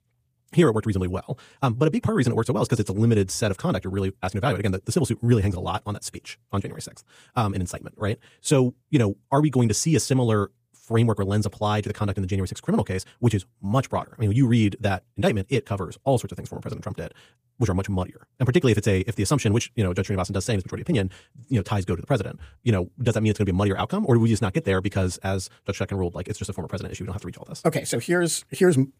here it worked reasonably well. Um, but a big part of the reason it works so well is because it's a limited set of conduct you're really asking to evaluate again the, the civil suit really hangs a lot on that speech on january 6th an um, in incitement right so you know are we going to see a similar framework or lens applied to the conduct in the january 6th criminal case which is much broader i mean when you read that indictment it covers all sorts of things former president trump did which are much muddier and particularly if it's a if the assumption, which you know Judge Srinivasan does say in his majority opinion, you know ties go to the president. You know, does that mean it's going to be a muddier outcome, or do we just not get there because, as Judge Shetkin ruled, like it's just a former president issue? We don't have to reach all this. Okay, so here's here's